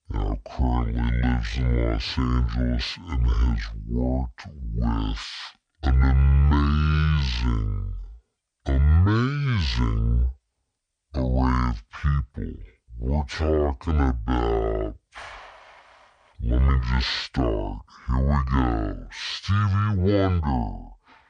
now currently lives in los angeles and has worked with an amazing amazing array of people we're talking about let me just start here we go stevie wonder